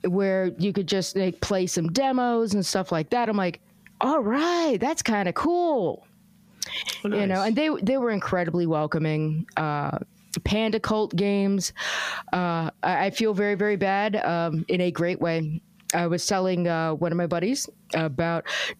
where you could just like, play some demos and stuff like that. I'm like, all right, that's kind of cool, oh, nice. you know. And they they were incredibly welcoming. Uh, Panda Cult Games. Uh, I feel very very bad um, in a great way. I was telling uh, one of my buddies about,